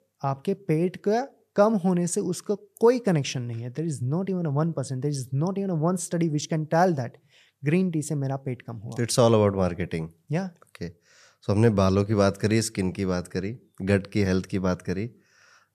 आपके पेट का कम होने से उसका कोई कनेक्शन नहीं है there is not even a one percent there is not even study T से मेरा पेट कम होता इट्स ऑल अबाउट मार्केटिंग या बालों की बात करी स्किन की बात करी गट की हेल्थ की बात करी